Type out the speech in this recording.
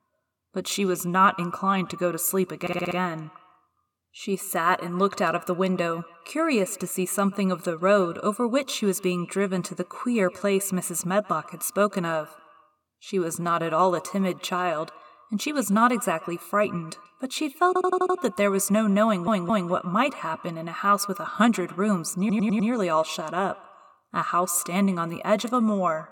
but she was not inclined to go to sleep again. She sat and looked out of the window, curious to see something of the road over which she was being driven to the queer place mrs Medlock had spoken of. She was not at all a timid child, and she was not exactly frightened, but she felt that there was no knowing what might happen in a house with a hundred rooms nearly all shut up, a house standing on the edge of a moor.